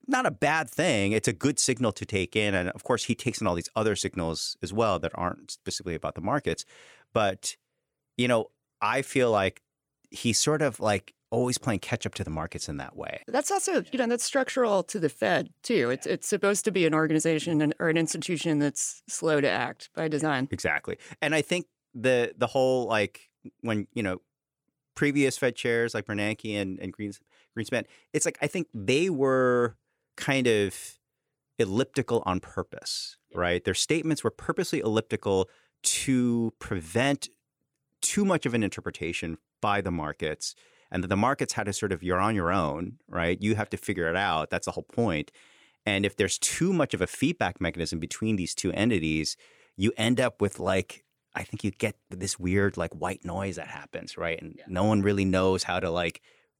Not a bad thing. It's a good signal to take in. And of course he takes in all these other signals as well that aren't specifically about the markets. But you know, I feel like he's sort of like always playing catch up to the markets in that way. That's also, you know, that's structural to the Fed too. It's yeah. it's supposed to be an organization or an institution that's slow to act by design. Exactly. And I think the the whole like when, you know, previous Fed chairs like Bernanke and, and Greens Greenspan, it's like I think they were kind of elliptical on purpose, right? Yeah. Their statements were purposely elliptical to prevent too much of an interpretation by the markets. And that the markets had to sort of you're on your own, right? You have to figure it out. That's the whole point. And if there's too much of a feedback mechanism between these two entities, you end up with like i think you get this weird like white noise that happens right and yeah. no one really knows how to like